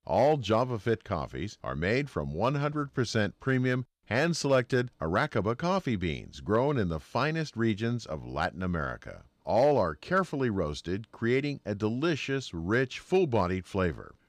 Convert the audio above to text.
All JavaFit coffees are made from 100% premium. Hand-selected Aracaba coffee beans, grown in the finest regions of Latin America, all are carefully roasted, creating a delicious, rich, full-bodied flavor.